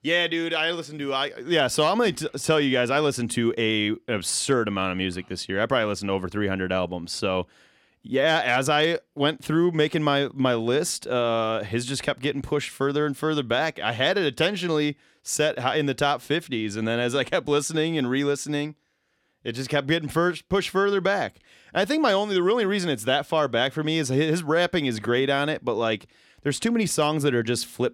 yeah dude i listened to i yeah so i'm gonna t- tell you guys i listened to a an absurd amount of music this year i probably listened to over 300 albums so yeah as i went through making my my list uh his just kept getting pushed further and further back i had it intentionally set in the top 50s and then as i kept listening and re-listening it just kept getting first pushed further back and i think my only the only reason it's that far back for me is his rapping is great on it but like there's too many songs that are just